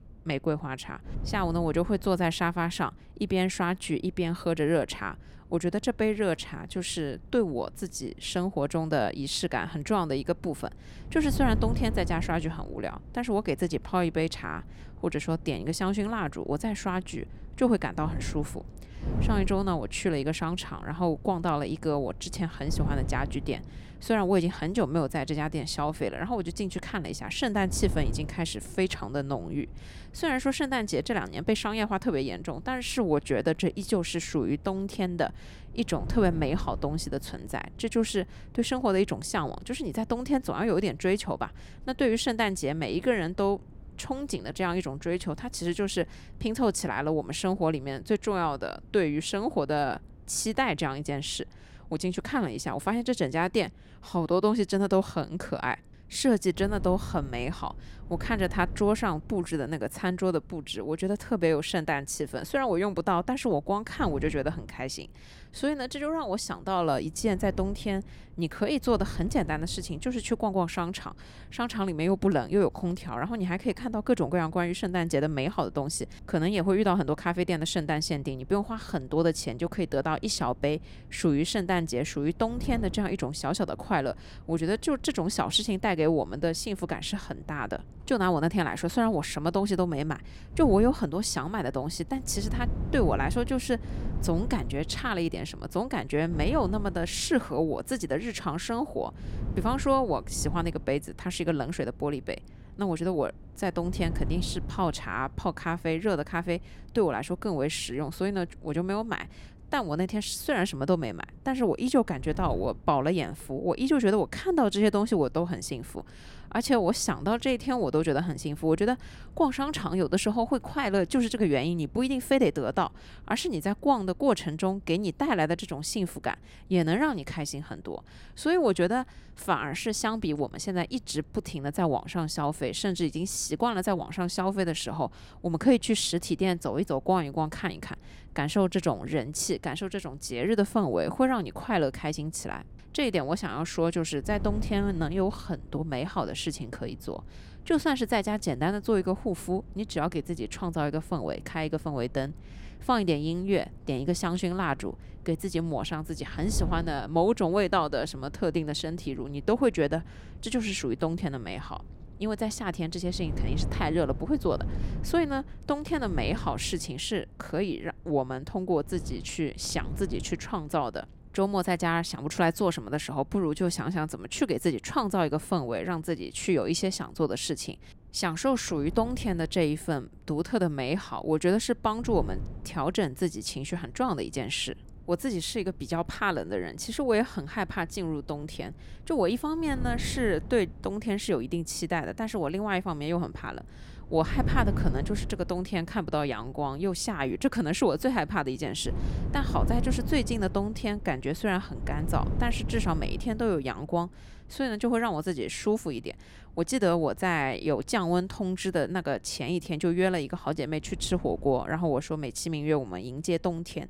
玫瑰花茶。下午呢，我就会坐在沙发上，一边刷剧，一边喝着热茶。我觉得这杯热茶就是对我自己生活中的仪式感很重要的一个部分。就是虽然冬天在家刷剧很无聊，但是我给自己泡一杯茶，或者说点一个香薰蜡烛，我再刷剧就会感到很舒服。上一周呢，我去了一个商场，然后逛到了一个我之前很喜欢的家具店。虽然我已经很久没有在这家店消费了，然后我就进去看了一下，圣诞气氛已经开始非常的浓郁。虽然说圣诞节这两年被商业化特别严重，但是我觉得这依旧是属于冬天的一种特别美好东西的存在。这就是对生活的一种向往，就是你在冬天总要有一点追求吧。那对于圣诞节，每一个人都。憧憬的这样一种追求，它其实就是拼凑起来了我们生活里面最重要的对于生活的期待这样一件事。我进去看了一下，我发现这整家店好多东西真的都很可爱。设计真的都很美好，我看着他桌上布置的那个餐桌的布置，我觉得特别有圣诞气氛。虽然我用不到，但是我光看我就觉得很开心。所以呢，这就让我想到了一件在冬天你可以做的很简单的事情，就是去逛逛商场。商场里面又不冷，又有空调，然后你还可以看到各种各样关于圣诞节的美好的东西。可能也会遇到很多咖啡店的圣诞限定，你不用花很多的钱就可以得到一小杯属于圣诞节、属于冬天的这样一种小小的快乐。我觉得就这种小事情带给。给我们的幸福感是很大的。就拿我那天来说，虽然我什么东西都没买，就我有很多想买的东西，但其实它对我来说就是总感觉差了一点什么，总感觉没有那么的适合我自己的日常生活。比方说，我喜欢那个杯子，它是一个冷水的玻璃杯。那我觉得我在冬天肯定是泡茶、泡咖啡，热的咖啡对我来说更为实用，所以呢，我就没有买。但我那天虽然什么都没买。但是我依旧感觉到我饱了眼福，我依旧觉得我看到这些东西我都很幸福，而且我想到这一天我都觉得很幸福。我觉得逛商场有的时候会快乐，就是这个原因。你不一定非得得到，而是你在逛的过程中给你带来的这种幸福感，也能让你开心很多。所以我觉得反而是相比我们现在一直不停的在网上消费，甚至已经习惯了在网上消费的时候，我们可以去实体店走一走、逛一逛、看一看，感受这种人气，感受这种节日的氛围，会让。让你快乐开心起来，这一点我想要说，就是在冬天能有很多美好的事情可以做。就算是在家简单的做一个护肤，你只要给自己创造一个氛围，开一个氛围灯，放一点音乐，点一个香薰蜡烛，给自己抹上自己很喜欢的某种味道的什么特定的身体乳，你都会觉得这就是属于冬天的美好。因为在夏天这些事情肯定是太热了不会做的，所以呢，冬天的美好事情是可以让我们通过自己去想，自己去创造的。周末在家想不出来做什么的时候，不如就想想怎么去给自己创造一个氛围，让自己去有一些想做的事情，享受属于冬天的这一份独特的美好。我觉得是帮助我们调整自己情绪很重要的一件事。我自己是一个比较怕冷的人，其实我也很害怕进入冬天。就我一方面呢是对冬天是有一定期待的，但是我另外一方面又很怕冷。我害怕的可能就是这个冬天看不到阳光又下雨，这可能是我最害怕的一件事。但好在就是最近的冬天，感觉虽然很干燥，但是至少每一天都有阳光，所以呢就会让我自己舒服一点。我记得我在有降温通知的那个前一天，就约了一个好姐妹去吃火锅，然后我说美其名曰我们迎接冬天